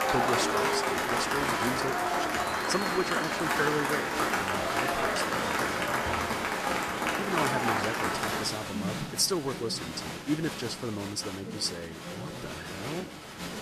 Cobra Strikes and Destro's Doomsday Auction, some of which are actually fairly rare and demand a high price on the collector's market. Even though I haven't exactly talked this album up, it's still worth listening to, even if just for the moments that make you say, What the hell?